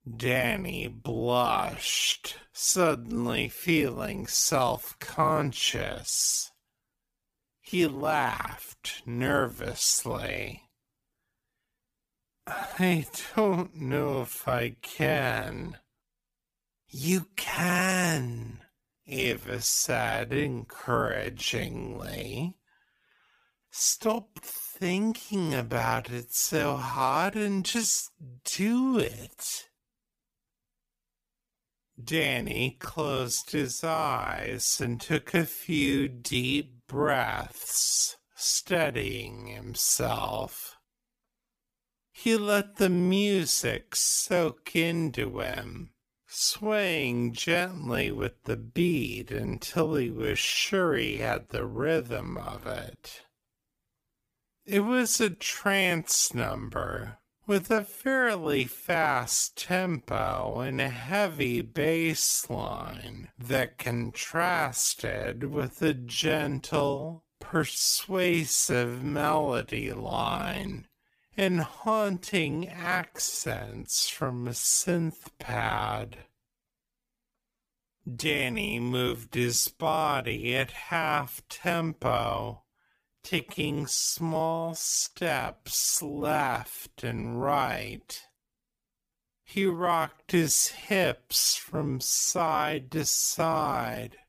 Danny blushed, suddenly feeling self conscious. He laughed nervously. I don't know if I can. You can, Ava said encouragingly. Stop thinking about it so hard and just do it. Danny closed his eyes and took a few deep breaths, steadying himself. He let the music soak into him, swaying gently with the beat until he was sure he had the rhythm of it. It was a trance number with a fairly fast tempo and a heavy bass line that contrasted with a gentle, persuasive melody line and haunting accents from a synth pad. Danny moved his body at half tempo. Taking small steps left and right. He rocked his hips from side to side